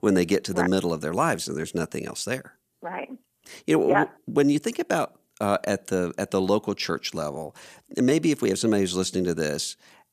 when they get to right. the middle of their lives and there's nothing else there right you know yeah. when you think about uh, at the at the local church level maybe if we have somebody who's listening to this